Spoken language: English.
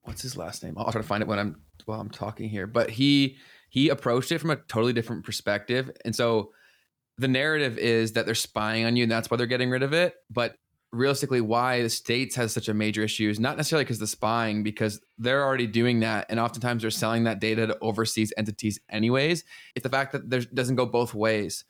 What's his last name? I'll, I'll try to find it when I'm, while I'm talking here. But he he approached it from a totally different perspective, and so the narrative is that they're spying on you, and that's why they're getting rid of it. But realistically, why the states has such a major issue is not necessarily because the spying, because they're already doing that, and oftentimes they're selling that data to overseas entities anyways. It's the fact that there doesn't go both ways.